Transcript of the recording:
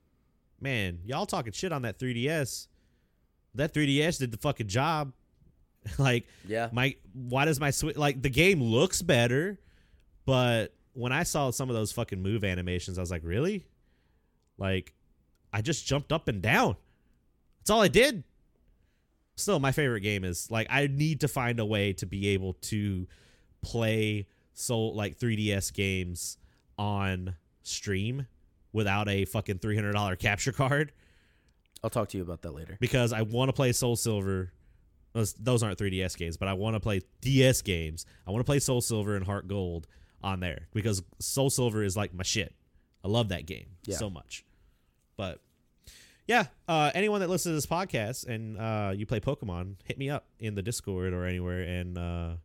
"Man, y'all talking shit on that 3DS. That 3DS did the fucking job." Like yeah, my why does my switch like the game looks better, but when I saw some of those fucking move animations, I was like, really? Like, I just jumped up and down. That's all I did. so my favorite game is like. I need to find a way to be able to play Soul like 3DS games on stream without a fucking three hundred dollar capture card. I'll talk to you about that later because I want to play Soul Silver. Those aren't 3DS games, but I want to play DS games. I want to play Soul Silver and Heart Gold on there because Soul Silver is like my shit. I love that game yeah. so much. But yeah, uh, anyone that listens to this podcast and uh, you play Pokemon, hit me up in the Discord or anywhere, and